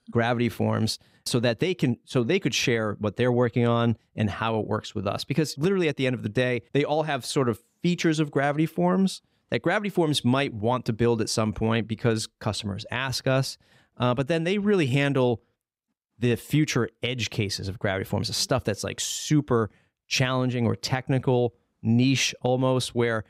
gravity forms so that they can so they could share what they're working on and how it works with us because literally at the end of the day they all have sort of features of gravity forms that gravity forms might want to build at some point because customers ask us uh, but then they really handle the future edge cases of gravity forms the stuff that's like super challenging or technical niche almost where